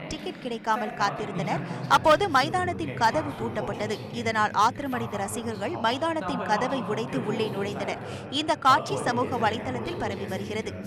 ticket கிடைக்காமல் காத்திருந்தனர் அப்போது மைதானத்தின் கதவு பூட்டப்பட்டது இதனால் ஆத்திரமடைந்த ரசிகர்கள் மைதானத்தின் கதவை உடைத்து உள்ளே நுழைந்தனர் இந்த காட்சி சமூக வலைதளத்தில் பரவி வருகிறது